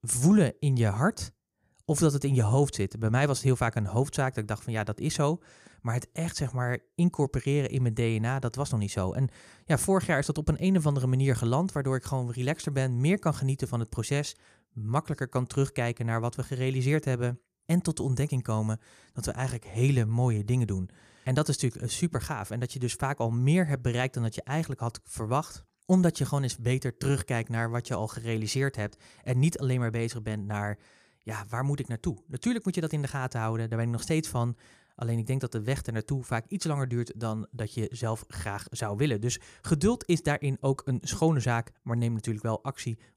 voelen in je hart... Of dat het in je hoofd zit. Bij mij was het heel vaak een hoofdzaak dat ik dacht van ja, dat is zo. Maar het echt zeg maar incorporeren in mijn DNA, dat was nog niet zo. En ja, vorig jaar is dat op een, een of andere manier geland. Waardoor ik gewoon relaxter ben, meer kan genieten van het proces. Makkelijker kan terugkijken naar wat we gerealiseerd hebben. En tot de ontdekking komen dat we eigenlijk hele mooie dingen doen. En dat is natuurlijk super gaaf. En dat je dus vaak al meer hebt bereikt dan dat je eigenlijk had verwacht. Omdat je gewoon eens beter terugkijkt naar wat je al gerealiseerd hebt. En niet alleen maar bezig bent naar... Ja, waar moet ik naartoe? Natuurlijk moet je dat in de gaten houden. Daar ben ik nog steeds van. Alleen ik denk dat de weg er naartoe vaak iets langer duurt dan dat je zelf graag zou willen. Dus geduld is daarin ook een schone zaak, maar neem natuurlijk wel actie,